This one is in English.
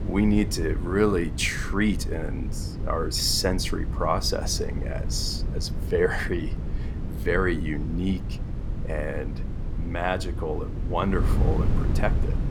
we need to really treat and our sensory processing as, as very, very unique and magical and wonderful and protected.